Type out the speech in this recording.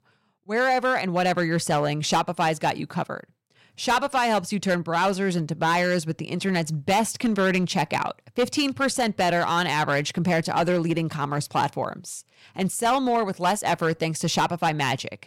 Wherever and whatever you're selling, Shopify's got you covered. Shopify helps you turn browsers into buyers with the internet's best converting checkout, 15% better on average compared to other leading commerce platforms, and sell more with less effort thanks to Shopify Magic,